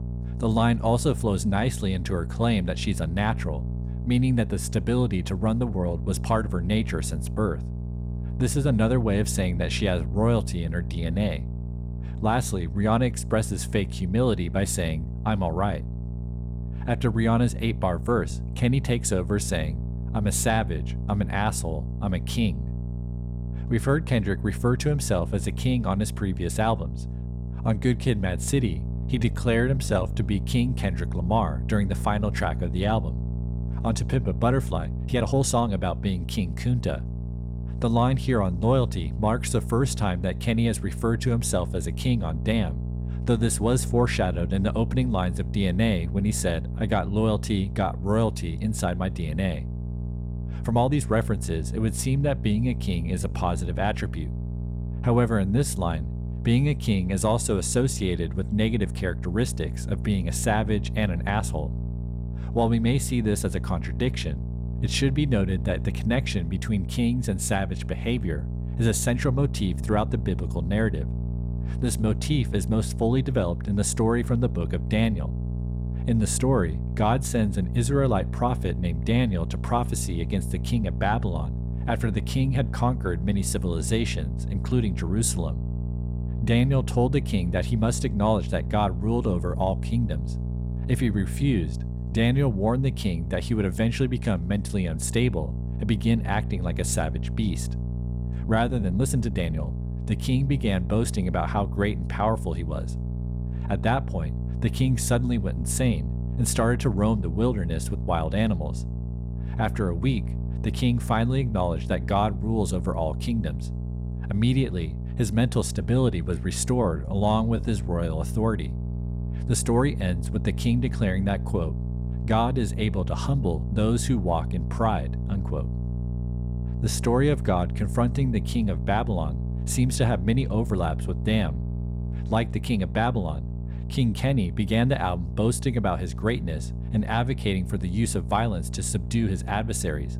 the line also flows nicely into her claim that she's unnatural, meaning that the stability to run the world was part of her nature since birth. This is another way of saying that she has royalty in her DNA. Lastly, Rihanna expresses fake humility by saying, I'm alright. After Rihanna's 8 bar verse, Kenny takes over saying, I'm a savage, I'm an asshole, I'm a king. We've heard Kendrick refer to himself as a king on his previous albums. On *Good Kid, M.A.D. City*, he declared himself to be King Kendrick Lamar during the final track of the album. On *To Pimp a Butterfly*, he had a whole song about being King Kunta. The line here on *Loyalty* marks the first time that Kenny has referred to himself as a king on *Damn*, though this was foreshadowed in the opening lines of *DNA* when he said, "I got loyalty, got royalty inside my DNA." From all these references, it would seem that being a king is a positive attribute. However, in this line, being a king is also associated with negative characteristics of being a savage and an asshole. While we may see this as a contradiction, it should be noted that the connection between kings and savage behavior is a central motif throughout the biblical narrative. This motif is most fully developed in the story from the book of Daniel. In the story, God sends an Israelite prophet named Daniel to prophesy against the king of Babylon after the king had conquered many civilizations, including Jerusalem. Daniel told the king that he must acknowledge that God ruled over all kingdoms. If he refused, Daniel warned the king that he would eventually become mentally unstable and begin acting like a savage beast. Rather than listen to Daniel, the king began boasting about how great and powerful he was. At that point, the king suddenly went insane and started to roam the wilderness with wild animals. After a week, the king finally acknowledged that God rules over all kingdoms. Immediately, his mental stability was restored along with his royal authority. The story ends with the king declaring that quote, "God is able to humble those who walk in pride." Unquote. The story of God confronting the king of Babylon seems to have many overlaps with Dam, like the king of Babylon King Kenny began the album boasting about his greatness and advocating for the use of violence to subdue his adversaries.